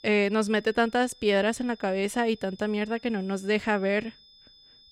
eh, nos mete tantas piedras en la cabeza y tanta mierda que no nos deja ver